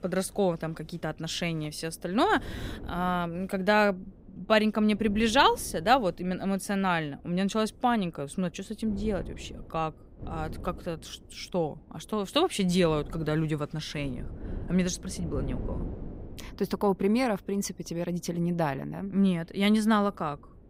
Подростковые там какие-то отношения, все остальное, э, когда парень ко мне приближался, да, вот именно эмоционально, у меня началась паника, что с этим делать вообще? Как? А, как-то что? А что, что вообще делают, когда люди в отношениях? А мне даже спросить было не у кого. То есть такого примера, в принципе, тебе родители не дали, да? Нет, я не знала как.